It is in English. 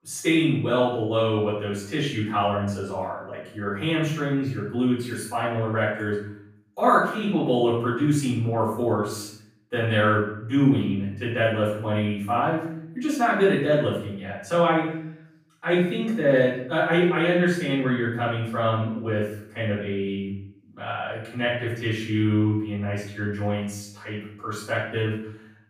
staying well below what those tissue tolerances are. Like your hamstrings, your glutes, your spinal erectors are capable of producing more force than they're doing to deadlift 185. You're just not good at deadlifting yet, so I, I think that I I understand where you're coming from with kind of a uh, connective tissue being nice to your joints type perspective,